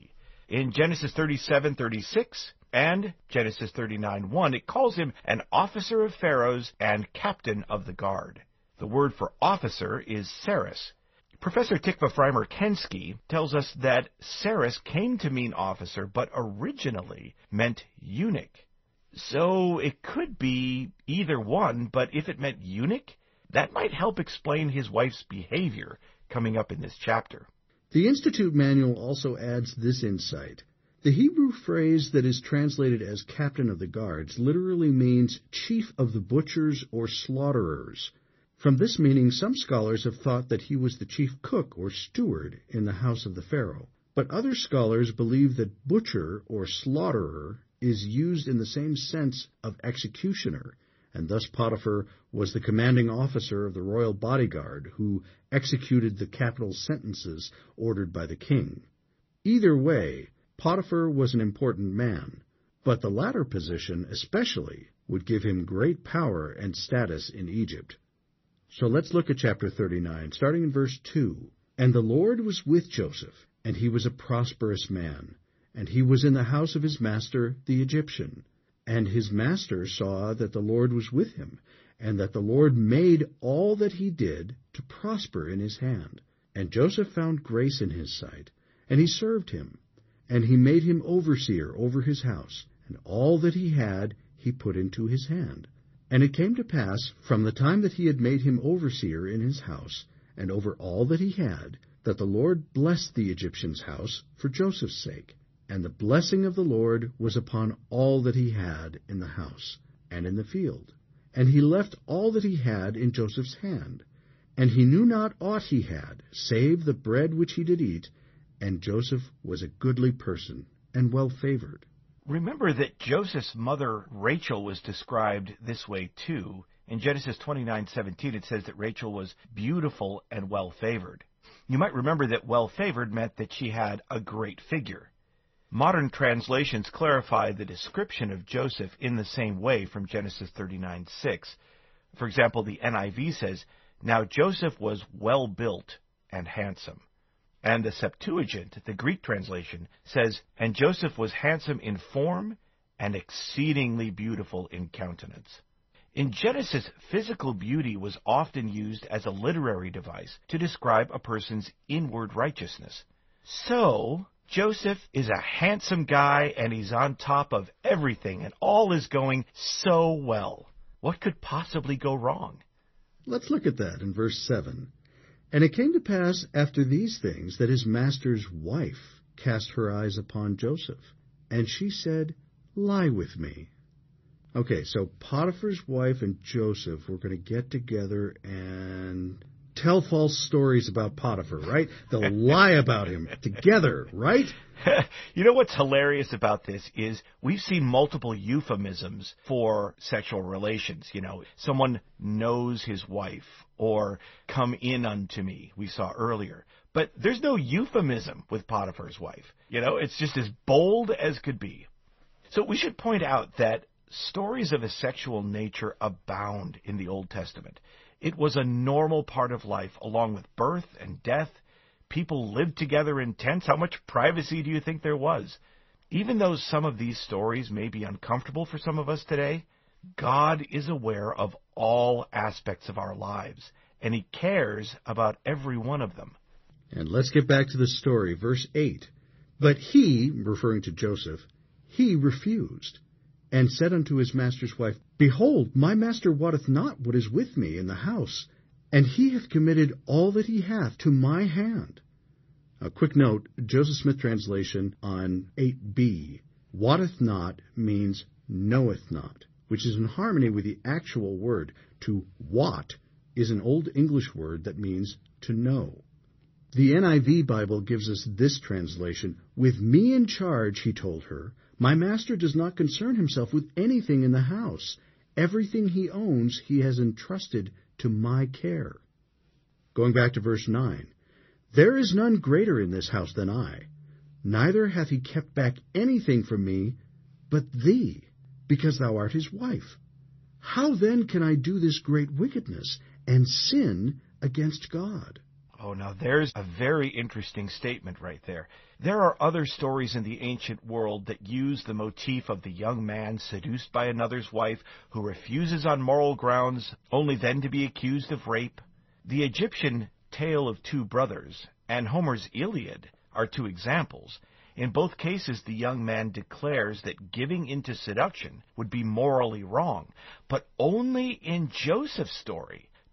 In Genesis 37, 36 and Genesis 39, 1, it calls him an officer of Pharaoh's and captain of the guard. The word for officer is Saris. Professor Tikva Freimer Kensky tells us that Saris came to mean officer, but originally meant eunuch. So it could be either one, but if it meant eunuch, that might help explain his wife's behavior coming up in this chapter. The Institute manual also adds this insight. The Hebrew phrase that is translated as captain of the guards literally means chief of the butchers or slaughterers. From this meaning, some scholars have thought that he was the chief cook or steward in the house of the Pharaoh. But other scholars believe that butcher or slaughterer is used in the same sense of executioner. And thus, Potiphar was the commanding officer of the royal bodyguard who executed the capital sentences ordered by the king. Either way, Potiphar was an important man, but the latter position especially would give him great power and status in Egypt. So let's look at chapter 39, starting in verse 2. And the Lord was with Joseph, and he was a prosperous man, and he was in the house of his master the Egyptian. And his master saw that the Lord was with him, and that the Lord made all that he did to prosper in his hand. And Joseph found grace in his sight, and he served him. And he made him overseer over his house, and all that he had he put into his hand. And it came to pass, from the time that he had made him overseer in his house, and over all that he had, that the Lord blessed the Egyptian's house for Joseph's sake. And the blessing of the Lord was upon all that he had in the house and in the field, and he left all that he had in Joseph's hand, and he knew not aught he had, save the bread which he did eat, and Joseph was a goodly person and well favored. Remember that Joseph's mother Rachel was described this way too. In Genesis twenty-nine, seventeen it says that Rachel was beautiful and well favored. You might remember that well-favored meant that she had a great figure. Modern translations clarify the description of Joseph in the same way from Genesis 39 6. For example, the NIV says, Now Joseph was well built and handsome. And the Septuagint, the Greek translation, says, And Joseph was handsome in form and exceedingly beautiful in countenance. In Genesis, physical beauty was often used as a literary device to describe a person's inward righteousness. So, Joseph is a handsome guy and he's on top of everything and all is going so well. What could possibly go wrong? Let's look at that in verse 7. And it came to pass after these things that his master's wife cast her eyes upon Joseph, and she said, Lie with me. Okay, so Potiphar's wife and Joseph were going to get together and. Tell false stories about Potiphar, right? They'll lie about him together, right? you know what's hilarious about this is we've seen multiple euphemisms for sexual relations. You know, someone knows his wife or come in unto me, we saw earlier. But there's no euphemism with Potiphar's wife. You know, it's just as bold as could be. So we should point out that stories of a sexual nature abound in the Old Testament. It was a normal part of life, along with birth and death. People lived together in tents. How much privacy do you think there was? Even though some of these stories may be uncomfortable for some of us today, God is aware of all aspects of our lives, and He cares about every one of them. And let's get back to the story, verse 8. But He, referring to Joseph, He refused and said unto his master's wife, Behold, my master wotteth not what is with me in the house, and he hath committed all that he hath to my hand. A quick note, Joseph Smith translation on 8b, wotteth not means knoweth not, which is in harmony with the actual word. To wot is an old English word that means to know. The NIV Bible gives us this translation, With me in charge, he told her, my master does not concern himself with anything in the house. Everything he owns he has entrusted to my care. Going back to verse 9, there is none greater in this house than I. Neither hath he kept back anything from me but thee, because thou art his wife. How then can I do this great wickedness and sin against God? Oh, now there's a very interesting statement right there. There are other stories in the ancient world that use the motif of the young man seduced by another's wife who refuses on moral grounds, only then to be accused of rape. The Egyptian Tale of Two Brothers and Homer's Iliad are two examples. In both cases, the young man declares that giving into seduction would be morally wrong. But only in Joseph's story